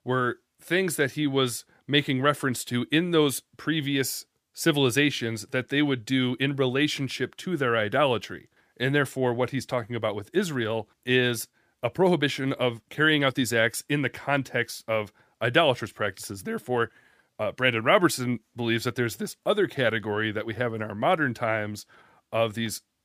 were things that he was making reference to in those previous civilizations that they would do in relationship to their idolatry. And therefore, what he's talking about with Israel is a prohibition of carrying out these acts in the context of idolatrous practices therefore uh, brandon robertson believes that there's this other category that we have in our modern times of these